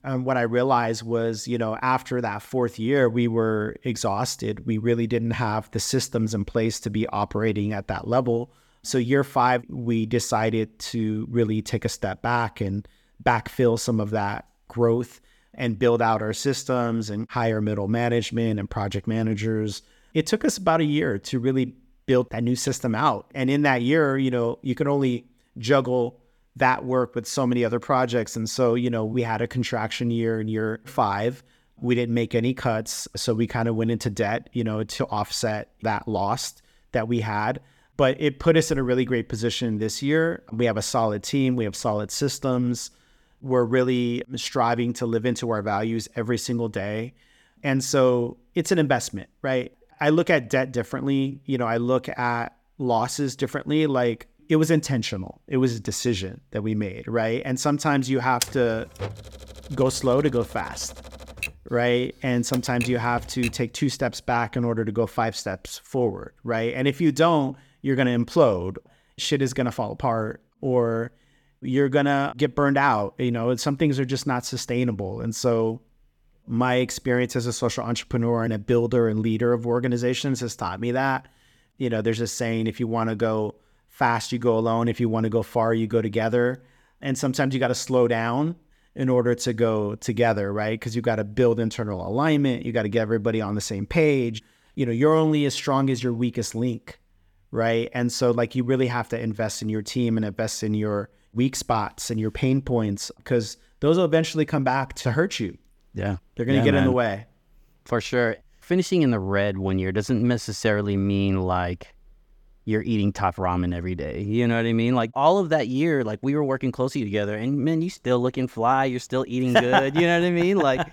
And what I realized was, you know, after that fourth year, we were exhausted. We really didn't have the systems in place to be operating at that level. So, year five, we decided to really take a step back and backfill some of that growth and build out our systems and hire middle management and project managers. It took us about a year to really. Built that new system out. And in that year, you know, you can only juggle that work with so many other projects. And so, you know, we had a contraction year in year five. We didn't make any cuts. So we kind of went into debt, you know, to offset that loss that we had. But it put us in a really great position this year. We have a solid team, we have solid systems. We're really striving to live into our values every single day. And so it's an investment, right? i look at debt differently you know i look at losses differently like it was intentional it was a decision that we made right and sometimes you have to go slow to go fast right and sometimes you have to take two steps back in order to go five steps forward right and if you don't you're gonna implode shit is gonna fall apart or you're gonna get burned out you know and some things are just not sustainable and so my experience as a social entrepreneur and a builder and leader of organizations has taught me that. You know, there's a saying, if you want to go fast, you go alone. If you want to go far, you go together. And sometimes you got to slow down in order to go together, right? Because you've got to build internal alignment. You got to get everybody on the same page. You know, you're only as strong as your weakest link, right? And so, like, you really have to invest in your team and invest in your weak spots and your pain points because those will eventually come back to hurt you. Yeah. They're going to yeah, get man. in the way. For sure. Finishing in the red one year doesn't necessarily mean like you're eating top ramen every day. You know what I mean? Like all of that year, like we were working closely together and man, you still looking fly. You're still eating good. you know what I mean? Like